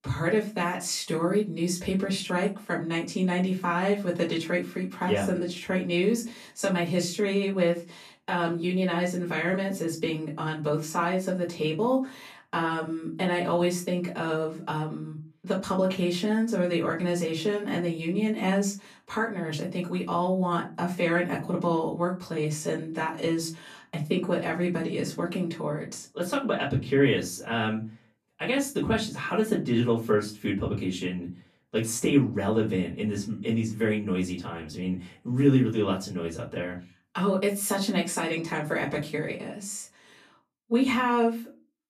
part of that storied newspaper strike from nineteen ninety five with the Detroit Free Press yeah. and the Detroit News. So my history with um, unionized environments is being on both sides of the table. Um, and I always think of um, the publications, or the organization, and the union as partners. I think we all want a fair and equitable workplace, and that is, I think, what everybody is working towards. Let's talk about Epicurious. Um, I guess the question is, how does a digital first food publication like stay relevant in this in these very noisy times? I mean, really, really lots of noise out there. Oh, it's such an exciting time for Epicurious. We have.